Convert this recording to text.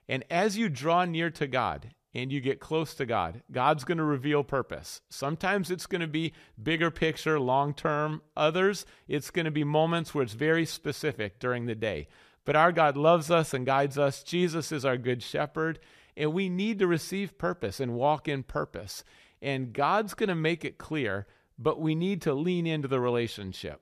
And as you draw near to God, and you get close to God, God's gonna reveal purpose. Sometimes it's gonna be bigger picture, long term, others it's gonna be moments where it's very specific during the day. But our God loves us and guides us. Jesus is our good shepherd, and we need to receive purpose and walk in purpose. And God's gonna make it clear, but we need to lean into the relationship.